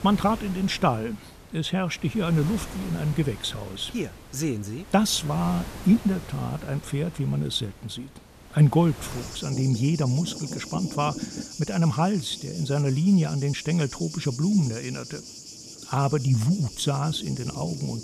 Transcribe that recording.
Man trat in den Stall. Es herrschte hier eine Luft wie in einem Gewächshaus. Hier, sehen Sie? Das war in der Tat ein Pferd, wie man es selten sieht. Ein Goldfuchs, an dem jeder Muskel gespannt war, mit einem Hals, der in seiner Linie an den Stängel tropischer Blumen erinnerte. Aber die Wut saß in den Augen